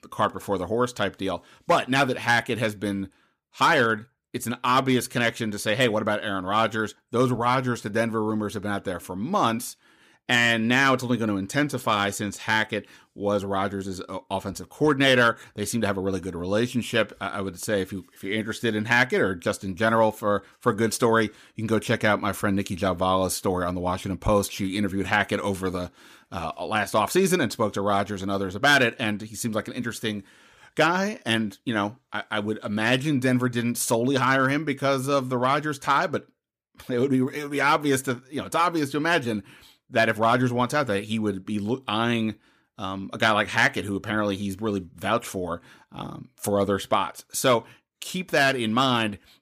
the cart before the horse type deal but now that hackett has been Hired, it's an obvious connection to say, hey, what about Aaron Rodgers? Those Rodgers to Denver rumors have been out there for months. And now it's only going to intensify since Hackett was Rodgers' offensive coordinator. They seem to have a really good relationship. I would say, if, you, if you're if you interested in Hackett or just in general for for a good story, you can go check out my friend Nikki Javala's story on the Washington Post. She interviewed Hackett over the uh, last offseason and spoke to Rodgers and others about it. And he seems like an interesting. Guy, and you know, I, I would imagine Denver didn't solely hire him because of the Rodgers tie, but it would be it would be obvious to you know, it's obvious to imagine that if Rodgers wants out that he would be eyeing um, a guy like Hackett, who apparently he's really vouched for, um, for other spots. So keep that in mind